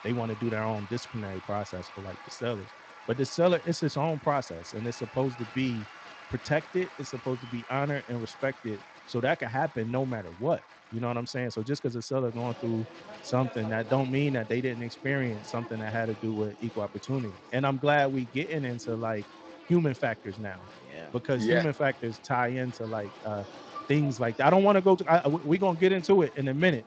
they want to do their own disciplinary process for like the sellers but the seller it's its own process and it's supposed to be protected is supposed to be honored and respected so that could happen no matter what you know what I'm saying so just because a seller going through something that don't mean that they didn't experience something that had to do with equal opportunity and I'm glad we getting into like human factors now yeah because yeah. human factors tie into like uh things like that. I don't want to go to we're gonna get into it in a